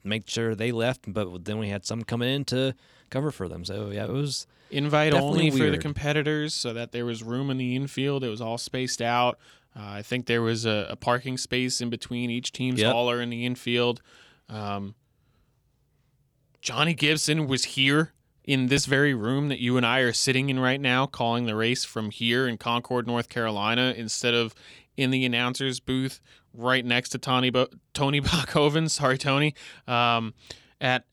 make sure they left. But then we had some coming in to cover for them. So yeah, it was invite only weird. for the competitors, so that there was room in the infield. It was all spaced out. Uh, I think there was a, a parking space in between each team's yep. holler in the infield. Um, Johnny Gibson was here in this very room that you and I are sitting in right now, calling the race from here in Concord, North Carolina, instead of in the announcers' booth. Right next to Bo- Tony, Tony Sorry, Tony. Um, at,